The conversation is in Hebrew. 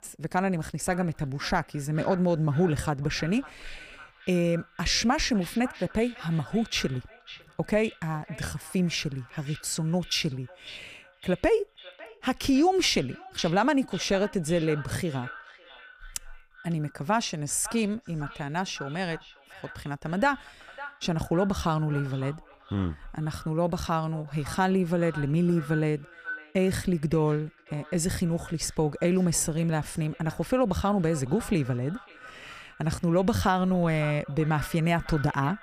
וכאן אני מכניסה גם את הבושה, כי זה מאוד מאוד מהול אחד בשני, אשמה שמופנית כלפי המהות שלי, אוקיי? הדחפים שלי, הרצונות שלי, כלפי הקיום שלי. עכשיו, למה אני קושרת את זה לבחירה? אני מקווה שנסכים עם הטענה שאומרת, לפחות מבחינת המדע, שאנחנו לא בחרנו להיוולד. Hmm. אנחנו לא בחרנו היכן להיוולד, למי להיוולד. איך לגדול, איזה חינוך לספוג, אילו מסרים להפנים. אנחנו אפילו לא בחרנו באיזה גוף להיוולד. אנחנו לא בחרנו אה, במאפייני התודעה